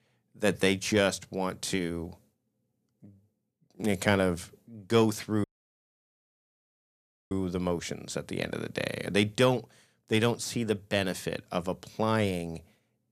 that they just want to you know, kind of go through the motions at the end of the day? They don't, they don't see the benefit of applying